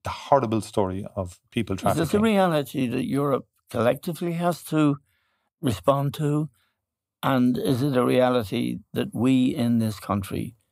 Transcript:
the horrible story of people trafficking. Is this a reality that Europe collectively has to respond to? And is it a reality that we in this country